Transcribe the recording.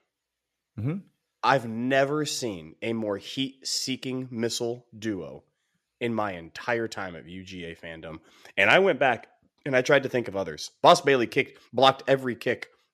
Mm-hmm. I've never seen a more heat-seeking missile duo in my entire time of UGA fandom. And I went back and I tried to think of others. Boss Bailey kicked, blocked every kick